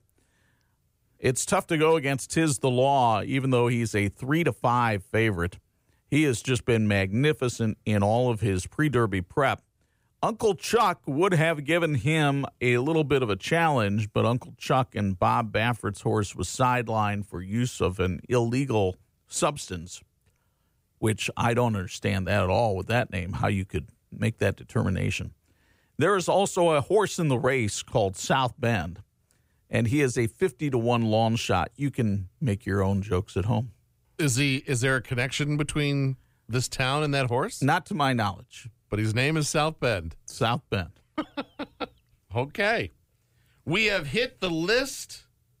It's tough to go against his the law, even though he's a three to five favorite. He has just been magnificent in all of his pre derby prep. Uncle Chuck would have given him a little bit of a challenge, but Uncle Chuck and Bob Baffert's horse was sidelined for use of an illegal substance, which I don't understand that at all with that name, how you could make that determination. There is also a horse in the race called South Bend. And he is a fifty to one long shot. You can make your own jokes at home. Is he is there a connection between this town and that horse? Not to my knowledge. But his name is South Bend. South Bend. okay. We have hit the list.